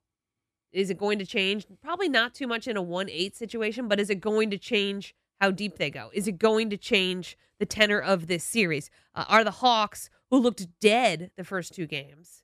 Is it going to change? Probably not too much in a 1-8 situation, but is it going to change how deep they go? Is it going to change the tenor of this series? Uh, are the Hawks, who looked dead the first two games,